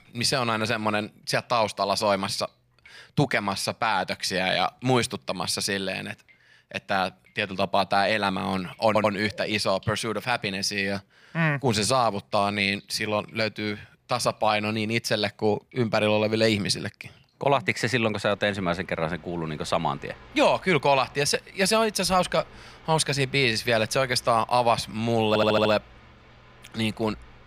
se on aina semmoinen siellä taustalla soimassa, tukemassa päätöksiä ja muistuttamassa silleen, että, että tietyllä tapaa tämä elämä on, on yhtä isoa pursuit of happinessia ja mm. kun se saavuttaa, niin silloin löytyy tasapaino niin itselle kuin ympärillä oleville ihmisillekin. Kolahtiiko se silloin, kun sä oot ensimmäisen kerran sen kuullut niin samaan tie? Joo, kyllä kolahti ja se, ja se on itse asiassa hauska, hauska siinä vielä, että se oikeastaan avasi mulle niin kuin